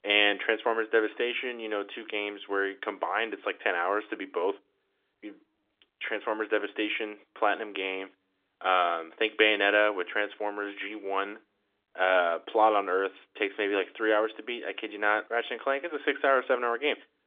and transformers devastation you know two games where combined it's like 10 hours to be both transformers devastation platinum game um think bayonetta with transformers g1 uh plot on earth takes maybe like three hours to beat i kid you not ratchet and clank it's a six hour seven hour game